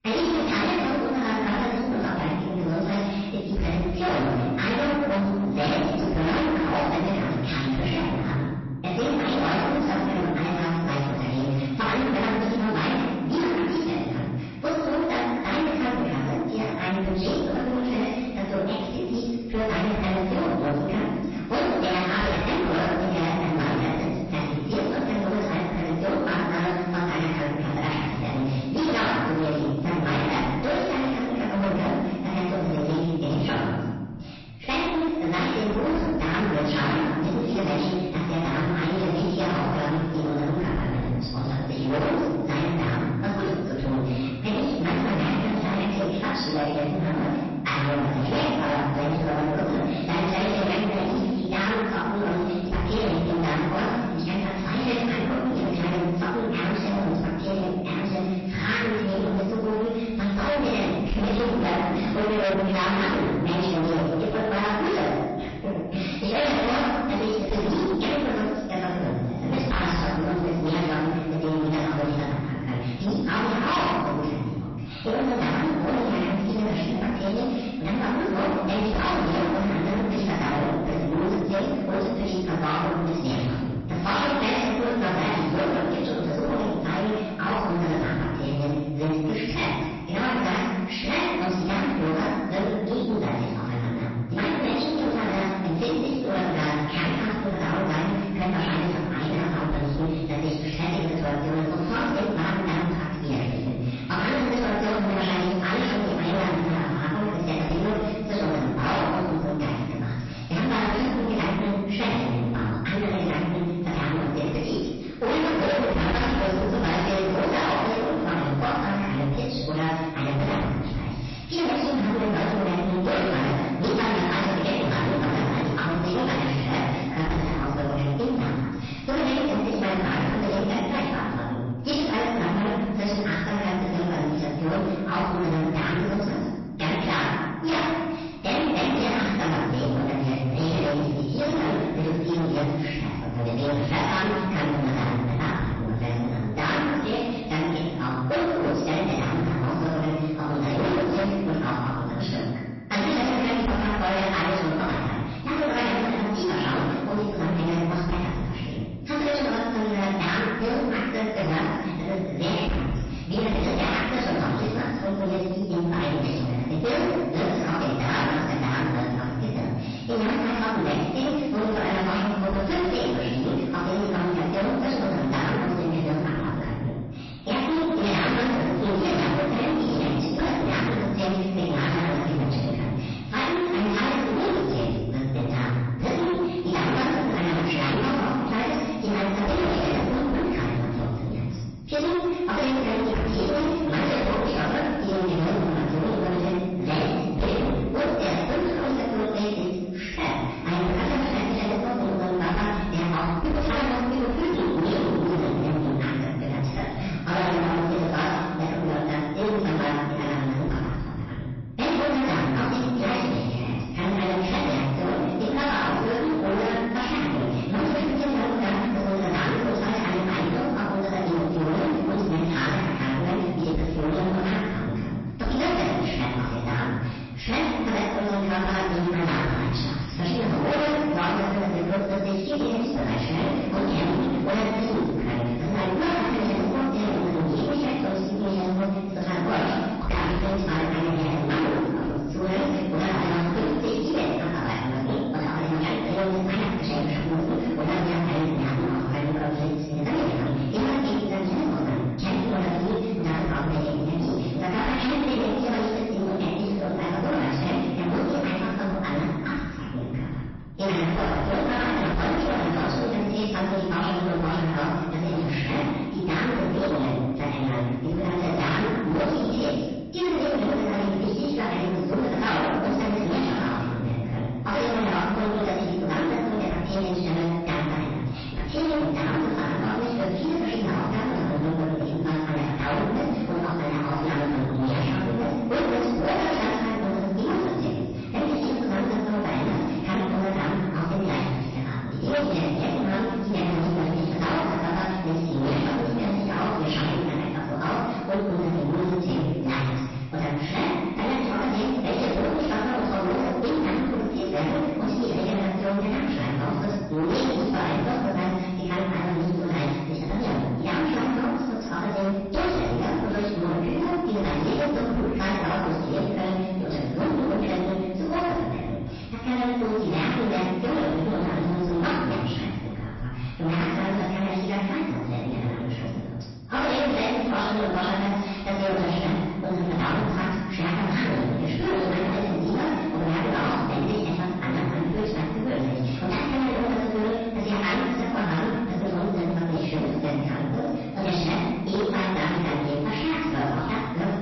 Ein wichtiger Teil von unserer körperlichen und auch geistigen Gesundheit ist die Prävention, also uns selbst zu kümmern, auch wenn wir gerade keine Beschwerden haben. Es klingt einleuchtend, doch es kann im Alltag leicht untergehen, vor allem wenn man nicht genau weiß, wie man aktiv werden kann. Wusstest du, dass deine Krankenkasse dir ein Budget zur Verfügung stellt, das du explizit für deine Prävention nutzen kannst? Und der ABSM-Kurs in der Seven Mind App ist zertifiziert und kann somit als Präventionsmaßnahme von deiner Krankenkasse erstattet werden. Wie genau du dir die Seven Mind App durch deine Krankenkasse holen kannst, erfährst du unter dem Link in den Show Notes. Spätestens seit dem Buch Darm mit Scham wissen viele Menschen, dass der Darm einige wichtige Aufgaben in unserem Körper übernimmt und dass es sich lohnt, seinem Darm was Gutes zu tun. Wenn ich manchmal merke, dass ich gerade ganz viel Quatsch wieder gegessen habe, einfach nur weil es ja schmeckt, aber vielleicht nicht besonders gesund ist, dann stelle ich mir ganz naiv die Darmzotten und die Bakterien im Darm vor, die mich ganz verzweifelt angucken, ihre kleinen Zottenärmchen und Bakterienärmchen fragend heben und mir zurufen, was sollen wir denn mit diesem ganzen ungesunden Kram machen, Mensch René, gib uns mal was Gutes. Ich stelle mir dann vor, dass ich für sie ganz bewusst jetzt was gesundes esse mit Ballaststoffen und mit Nährstoffen mit denen sie dann auch wirklich was anfangen können. Die brauchen ja auch eine gute Ernährung. In unseren Darm wohnen ja ganz viele verschiedene Bakterien und das ist auch gut so, denn die brauchen wir unter anderem für die Verdauung, für das Immunsystem und für die Versorgung mit Nährstoffen. Das Forschungsfeld dazu ist noch relativ jung, doch es gibt schon Untersuchungen, die zeigen, auch unsere Darmbakterien sind gestresst. Genauer gesagt, Stress und die Darmflora wirken gegenseitig aufeinander. Die meisten Menschen, die unter einer empfindlichen oder sogar krankhaften Verdauung leiden, können wahrscheinlich aus eigener Erfahrung berichten, dass sich stressige Situationen sofort im Magen-Darm-Trakt widerspiegeln. Aus anderen Situationen haben wir wahrscheinlich alle schon die ein oder andere Erfahrung mit der Verbindung zwischen unserem Bauch und unserem Geist gemacht. Wir haben bei bestimmten Gedanken Schmetterlinge im Bauch. Andere Gedanken verderben uns. Uns den Appetit. Oder wo im Körper spürst du zum Beispiel große Aufregung vor einem Vortrag, einem Pitch oder einem Bewerbungsgespräch? Viele Menschen haben in solchen Momenten Durchfall, nicht weil sie was Falsches gegessen haben, sondern weil die Aufregung, weil der Stress körperliche Auswirkungen im Darm hat. So gesehen lässt sich meine Frage vom Beginn ganz leicht beantworten. Gibt es einen Zusammenhang zwischen Achtsamkeit bzw. Meditation auf unsere Darmgesundheit? Ganz klar, ja. Denn wenn wir achtsamer leben und wenn wir regelmäßig meditieren, dann reduzieren wir Stress. Und wenn wir weniger Stress haben, kann unser Darm besser arbeiten. Und wenn es unserem Darm gut geht, dann geht es auch uns gut, denn der Darm hat Auswirkungen auf unser Immunsystem und auch auf unsere Stimmung. An dieser Stelle könnte die Podcast-Folge also schon vorbei sein. Lass uns aber gerne noch etwas tiefer schauen, um die Zusammenhänge noch besser zu verstehen. Hast du denn schon mal was von dieser Darm-Hirn-Achse gehört? Das ist sehr spannend. Wie der Begriff der Achse schon deutlich macht, funktioniert die in beiden Richtungen. Das Gehirn wirkt auf den Darm und der Darm wirkt auf das Gehirn. Im Jahr 2016 wurden von einer Forschungsgruppe fünf Wege beschrieben, auf denen die Kommunikation zwischen unserem Darm und dem Gehirn ablaufen könnten. Erstens, in der Darmwand sitzen viele Nervenzellen, die direkt über das Nervensystem Signale an das Gehirn schicken können. Zweitens, ein Teil des Immunsystems sitzt im Darm. Drittens, die Darmwand ist mit einer Schleimhaut ausgekleidet, die als Verbindungsstelle zum Blutkreislauf funktioniert. Viertens, außerdem können die Bakterien manche Botenstoffe, die dem Gehirn Informationen übermitteln, selbst bilden. Und der fünfte Kommunikationsweg ist Stress. Ein bekannter Stressmechanismus in unserem Körper, der auch Hypothalamus, Hypophysen, nieren, Rindenachse genannt wird. Auch noch so ein kompliziertes Wort. Vielleicht gucken wir uns das irgendwann mal in einer anderen Podcast-Folge an. Wenn unser Darm aus dem Gleichgewicht gerät, kann das eine Stressreaktion im Körper auslösen oder verstärken. Manche Studien sagen sogar, dass unsere Darmgesundheit einen Einfluss auf unsere Emotionen und mentale Erkrankungen wie Depressionen und Angst haben kann. Doch wie wirkt denn Stress auf den Darm? Stress versetzt unseren Körper in Alarmbereitschaft. Verschiedene Hormone sorgen dafür, dass wir kurzfristig viel Energie bereitstellen, um kämpfen oder fliehen zu können. Das ist ein uralter Mechanismus, der in unseren Genen steckt und diesem Mechanismus ist total wurscht, ob er anspringt, weil eine Herde Mammuts auf uns zurennt oder weil wir noch 50 E-Mails abarbeiten müssen. Und außerdem noch ganz dringend Weihnachtsgeschenke shoppen müssen oder wir einen nervenaufreibenden Konflikt in der Familie haben. Immer geht dieser Mechanismus an. Kämpfen oder fliehen und dafür brauchen wir eben Energie. Unser Körper kann diese Energie aber nicht bis ins Unendliche für uns einfach so bereitstellen. Er muss sie einfach von woanders abzwacken im Körper. In einer Kooperationsarbeit einer polnischen und einer deutschen Universität fanden die Forscherinnen und Forscher heraus, dass sich unter Stress die Darmbewegungen verändern, die sogenannte Darmmotilität. Diese Bewegungen sind allerdings wichtig für eine gesunde Verdauung und damit Nährstoffe aufgenommen werden können. Außerdem wurde herausgefunden, dass sich die Zusammensetzung der Bakterienstämme dann verändert. Die Bakterien im Darm sind verantwortlich für viele verschiedene Aufgaben, unter anderem wirken sie ebenfalls an der Verdauung mit und auch an der Aufnahme von Nährstoffen mit und sind großer Bestandteil unseres Immunsystems. Wenn sich ihre Zusammensetzung verändert, kann unser Darm aus dem Gleichgewicht geraten. Die Dinge, die wir gegessen haben, die werden dann nicht mehr richtig verdaut, unser Körper nimmt die Nährstoffe nicht mehr richtig auf, wir scheiden sie dann einfach so aus und unser Immunsystem leidet. Unter Stress verändert sich außerdem, welche Botenstoffe und Hormone im Darm produziert werden und die Regeneration der Darmschleimhaut wird negativ beeinflusst. Das heißt, sie kann also nicht so leicht sich reparieren. Die Darmschleimhaut wird außerdem Durchlässiger, wodurch Moleküle diese Barriere zum Blutkreislauf durchqueren können, die unter gesunden Umständen zu groß dafür wären. Das kann dann zu diversen Reaktionen führen, unter anderem zu noch mehr Stress im Körper. Du merkst also, das kann ein richtiger Kreislauf werden, der dann angestoßen wird. Außerdem stellten die Forscherinnen und Forscher fest, dass wir unter Stress unseren Verdauungstrakt stärker wahrnehmen. Wir spüren ihn einfach intensiver und bemerken auch, wenn sich etwas anders anfühlt als gewöhnlich. Und das kann dann wiederum dazu führen, dass wir Angst davor haben, dass mit uns irgendwas nicht stimmt, dass wir krank sind und der Stress ebenfalls dadurch dann eben verstärkt wird. Auch das wirkt